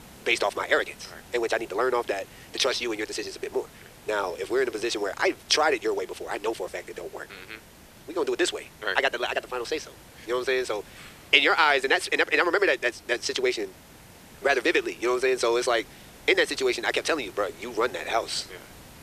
based off my arrogance right. in which i need to learn off that to trust you and your decisions a bit more right. now if we're in a position where i've tried it your way before i know for a fact it don't work mm-hmm. we are gonna do it this way right. i got the i got the final say so you know what I'm saying? So, in your eyes, and that's and, that, and I remember that that that situation rather vividly. You know what I'm saying? So it's like in that situation, I kept telling you, bro, you run that house. Yeah.